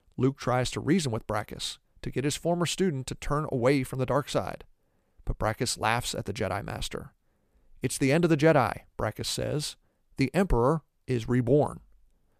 Luke tries to reason with Brachus, to get his former student to turn away from the dark side. But Brachus laughs at the Jedi Master. It's the end of the Jedi, Brachus says. The Emperor is reborn.